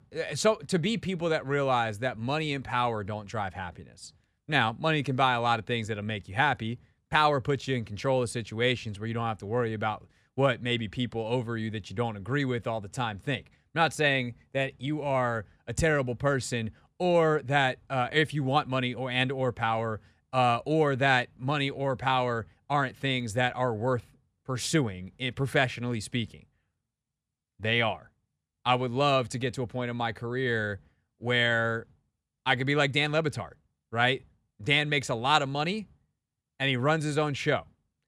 so to be people that realize that money and power don't drive happiness. Now, money can buy a lot of things that'll make you happy. Power puts you in control of situations where you don't have to worry about what maybe people over you that you don't agree with all the time think. I'm not saying that you are a terrible person or that uh, if you want money or and/ or power uh, or that money or power aren't things that are worth pursuing professionally speaking. They are. I would love to get to a point in my career where I could be like Dan Lebetard, right? Dan makes a lot of money and he runs his own show.